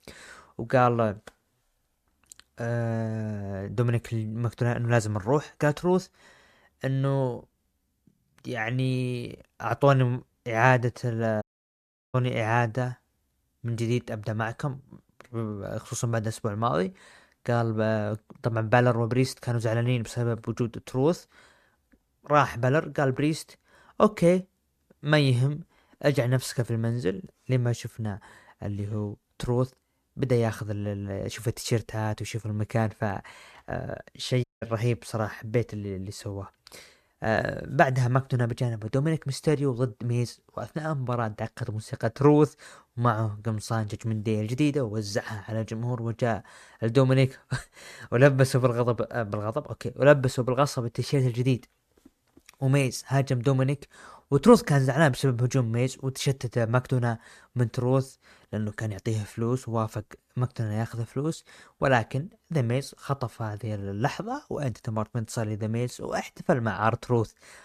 وقال دومينيك مكتنا انه لازم نروح قالت تروث انه يعني اعطوني اعاده اعطوني اعاده من جديد ابدا معكم خصوصا بعد الاسبوع الماضي قال طبعا بالر وبريست كانوا زعلانين بسبب وجود تروث راح بالر قال بريست اوكي ما يهم أجع نفسك في المنزل لما شفنا اللي هو تروث بدأ ياخذ شوف التيشيرتات وشوف المكان ف شيء رهيب صراحة حبيت اللي, اللي سواه بعدها ماكدونا بجانب دومينيك ميستيريو ضد ميز واثناء المباراة تعقد موسيقى تروث معه قمصان من الجديدة ووزعها على الجمهور وجاء الدومينيك ولبسه بالغضب بالغضب اوكي ولبسه بالغصب التيشيرت الجديد وميز هاجم دومينيك وتروث كان زعلان بسبب هجوم ميز وتشتت ماكدونا من تروث لانه كان يعطيه فلوس ووافق ماكدونا ياخذ فلوس ولكن ذا خطف هذه اللحظه وانت تمرت من ذا واحتفل مع ار تروث